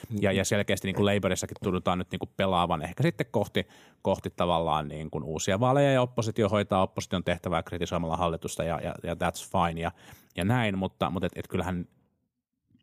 Ja, ja selkeästi niin Labourissakin tunnutaan nyt niin kuin, pelaavan ehkä sitten kohti, kohti tavallaan niin kuin, uusia vaaleja ja oppositio hoitaa opposition tehtävää kritisoimalla hallitusta ja, ja, ja that's fine ja, ja näin, mutta, mutta et, et, kyllähän